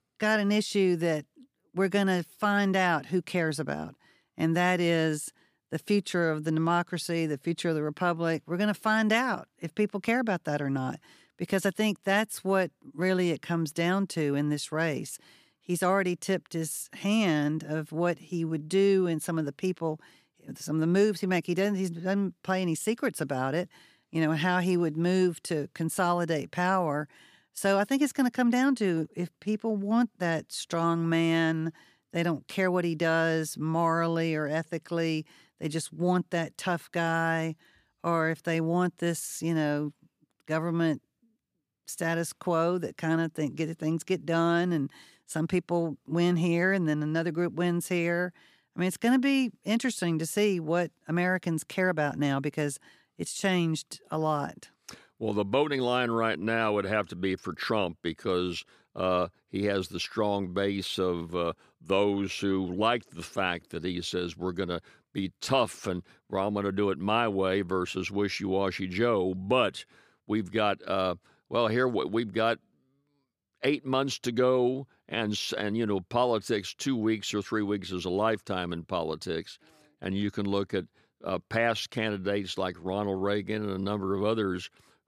got an issue that we're going to find out who cares about and that is The future of the democracy, the future of the republic. We're gonna find out if people care about that or not. Because I think that's what really it comes down to in this race. He's already tipped his hand of what he would do and some of the people, some of the moves he makes. He doesn't doesn't play any secrets about it, you know, how he would move to consolidate power. So I think it's gonna come down to if people want that strong man, they don't care what he does morally or ethically. They just want that tough guy, or if they want this, you know, government status quo that kind of th- get things get done and some people win here and then another group wins here. I mean, it's going to be interesting to see what Americans care about now because it's changed a lot. Well, the voting line right now would have to be for Trump because uh, he has the strong base of uh, those who like the fact that he says we're going to be tough and well, i'm going to do it my way versus wishy-washy joe but we've got uh, well here we've got eight months to go and, and you know politics two weeks or three weeks is a lifetime in politics and you can look at uh, past candidates like ronald reagan and a number of others